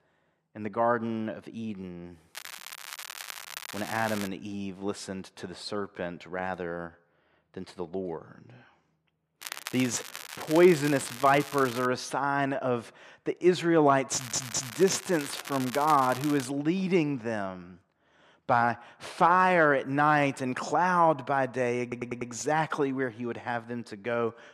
in the Garden of Eden when Adam and Eve listened to the serpent rather than to the Lord. These poisonous vipers are a sign of the Israelites' distance from God who is leading them. By fire at night and cloud by day, exactly where he would have them to go,